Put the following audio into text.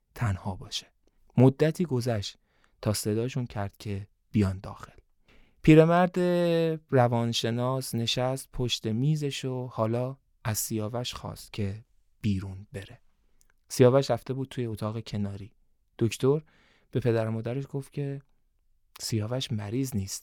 تنها باشه مدتی گذشت تا صداشون کرد که بیان داخل پیرمرد روانشناس نشست پشت میزش و حالا از سیاوش خواست که بیرون بره سیاوش رفته بود توی اتاق کناری دکتر به پدر مادرش گفت که سیاوش مریض